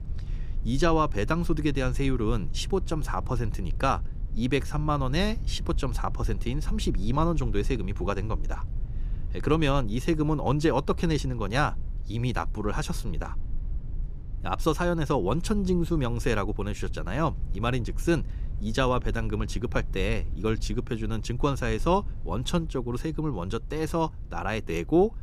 이자와 배당 소득에 대한 세율은 15.4%니까 203만원에 15.4%인 32만원 정도의 세금이 부과된 겁니다. 그러면 이 세금은 언제 어떻게 내시는 거냐? 이미 납부를 하셨습니다. 앞서 사연에서 원천징수명세라고 보내주셨잖아요. 이 말인 즉슨 이자와 배당금을 지급할 때 이걸 지급해주는 증권사에서 원천적으로 세금을 먼저 떼서 나라에 내고